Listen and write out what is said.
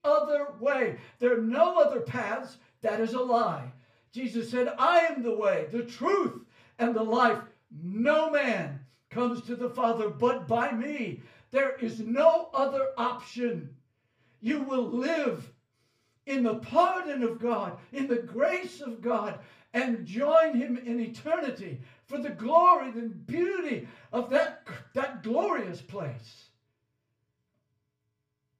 other way. There are no other paths that is a lie. Jesus said, "I am the way, the truth and the life, no man Comes to the Father, but by me. There is no other option. You will live in the pardon of God, in the grace of God, and join Him in eternity for the glory and beauty of that, that glorious place.